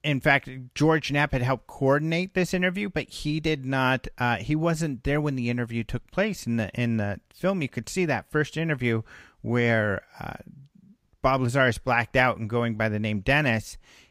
in fact, George Knapp had helped coordinate this interview, but he did not uh, he wasn't there when the interview took place. in the in the film, you could see that first interview where uh, Bob Lazar is blacked out and going by the name Dennis,